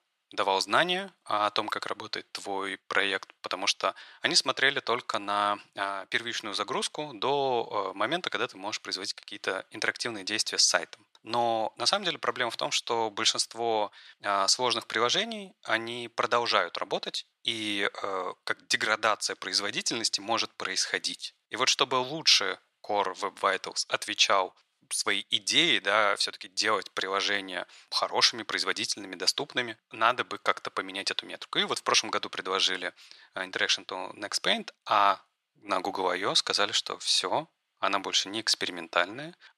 давал знания о том, как работает твой проект, потому что они смотрели только на первичную загрузку до момента, когда ты можешь производить какие-то интерактивные действия с сайтом. Но на самом деле проблема в том, что большинство сложных приложений, они продолжают работать, и как деградация производительности может происходить. И вот чтобы лучше Core Web Vitals отвечал, свои идеи, да, все-таки делать приложения хорошими, производительными, доступными, надо бы как-то поменять эту метрику. И вот в прошлом году предложили Interaction to Next Paint, а на Google IO сказали, что все, она больше не экспериментальная,